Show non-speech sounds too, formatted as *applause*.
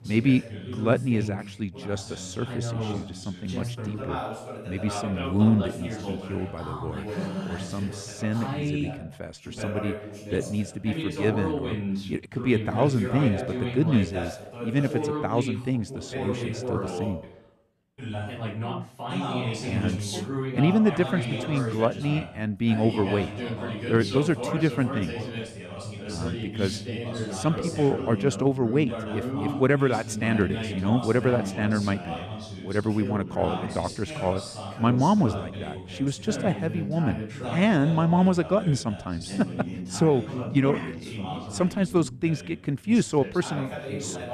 maybe gluttony is actually just a surface issue to something much deeper. Maybe some wound that needs to be healed by the Lord, or some sin that needs to be confessed, or somebody that needs to be forgiven, or it could be a thousand things. But the good news is, even if it's a thousand things, the solution's still the same. Mm-hmm. And okay. and even the difference between gluttony and being overweight, there those are two different things um, because. Some people are just overweight. If, if whatever that standard is, you know, whatever that standard might be, whatever we want to call right. it, what doctors call it, my mom was like that. She was just a heavy woman, and my mom was a glutton sometimes. *laughs* so you yeah. know, sometimes those things get confused. So a person s-